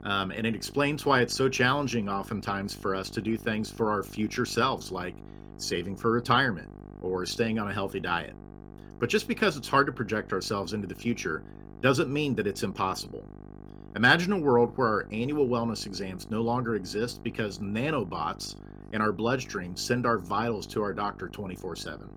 Um, and it explains why it's so challenging, oftentimes, for us to do things for our future selves, like Saving for retirement or staying on a healthy diet. But just because it's hard to project ourselves into the future doesn't mean that it's impossible. Imagine a world where our annual wellness exams no longer exist because nanobots in our bloodstream send our vitals to our doctor 24 7.